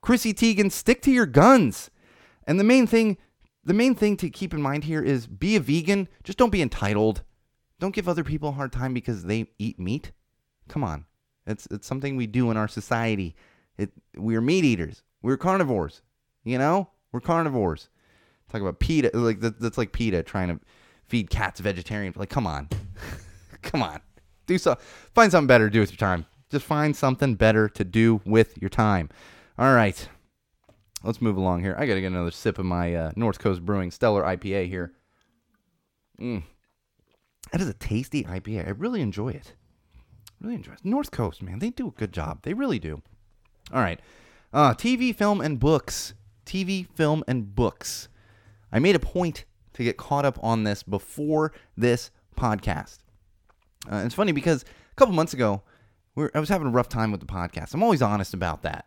Chrissy Teigen, stick to your guns. And the main thing the main thing to keep in mind here is be a vegan, just don't be entitled. Don't give other people a hard time because they eat meat. Come on. It's it's something we do in our society. We are meat eaters. We're carnivores, you know? We're carnivores. Talk about PETA! Like that's like PETA trying to feed cats vegetarian. Like, come on, come on, do so, find something better to do with your time. Just find something better to do with your time. All right, let's move along here. I gotta get another sip of my uh, North Coast Brewing Stellar IPA here. Mm. That is a tasty IPA. I really enjoy it. Really enjoy it. North Coast man, they do a good job. They really do. All right, uh, TV, film, and books. TV, film, and books. I made a point to get caught up on this before this podcast. Uh, it's funny because a couple months ago, we were, I was having a rough time with the podcast. I'm always honest about that